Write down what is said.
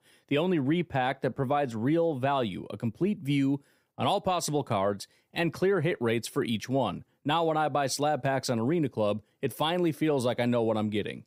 the only repack that provides real value a complete view on all possible cards and clear hit rates for each one. Now, when I buy slab packs on Arena Club, it finally feels like I know what I'm getting.